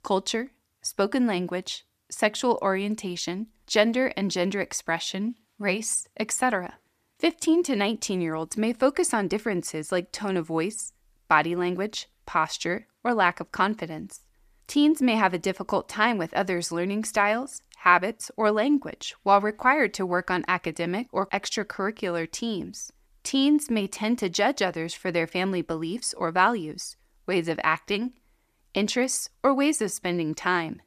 culture, spoken language, sexual orientation, gender and gender expression, race, etc. 15 to 19 year olds may focus on differences like tone of voice, body language, posture, or lack of confidence. Teens may have a difficult time with others' learning styles, habits, or language while required to work on academic or extracurricular teams. Teens may tend to judge others for their family beliefs or values, ways of acting, interests, or ways of spending time.